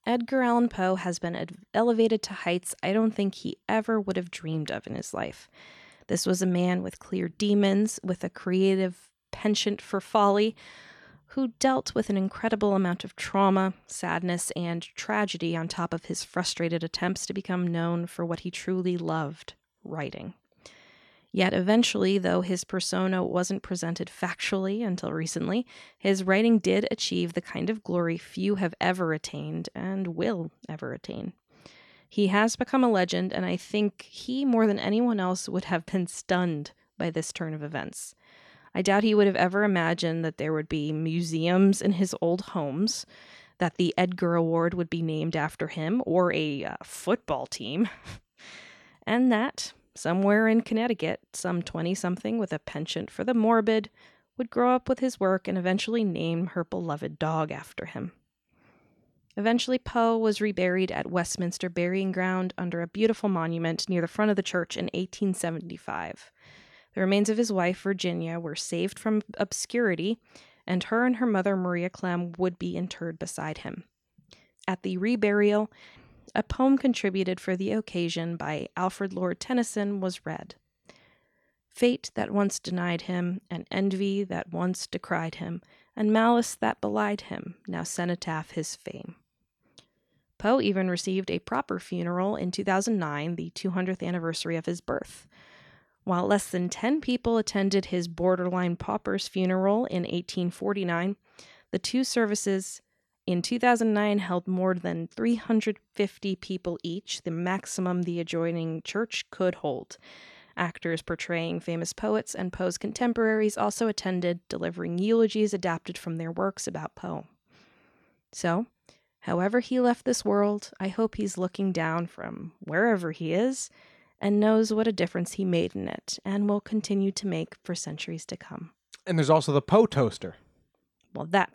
Edgar Allan Poe has been ad- elevated to heights I don't think he ever would have dreamed of in his life. This was a man with clear demons, with a creative penchant for folly, who dealt with an incredible amount of trauma, sadness, and tragedy on top of his frustrated attempts to become known for what he truly loved writing. Yet eventually, though his persona wasn't presented factually until recently, his writing did achieve the kind of glory few have ever attained and will ever attain. He has become a legend, and I think he, more than anyone else, would have been stunned by this turn of events. I doubt he would have ever imagined that there would be museums in his old homes, that the Edgar Award would be named after him, or a uh, football team, and that. Somewhere in Connecticut, some 20 something with a penchant for the morbid, would grow up with his work and eventually name her beloved dog after him. Eventually, Poe was reburied at Westminster Burying Ground under a beautiful monument near the front of the church in 1875. The remains of his wife, Virginia, were saved from obscurity, and her and her mother, Maria Clem, would be interred beside him. At the reburial, a poem contributed for the occasion by Alfred Lord Tennyson was read. Fate that once denied him, and envy that once decried him, and malice that belied him, now cenotaph his fame. Poe even received a proper funeral in 2009, the 200th anniversary of his birth. While less than ten people attended his Borderline Pauper's funeral in 1849, the two services. In 2009, held more than 350 people each, the maximum the adjoining church could hold. Actors portraying famous poets and Poe's contemporaries also attended, delivering eulogies adapted from their works about Poe. So, however, he left this world, I hope he's looking down from wherever he is and knows what a difference he made in it and will continue to make for centuries to come. And there's also the Poe toaster. Well,